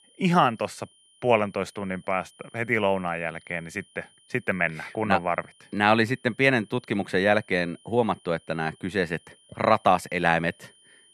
ihan tuossa puolentoista tunnin päästä, heti lounaan jälkeen, niin sitten, sitten mennään kunnan varvit. Nämä oli sitten pienen tutkimuksen jälkeen huomattu, että nämä kyseiset rataseläimet,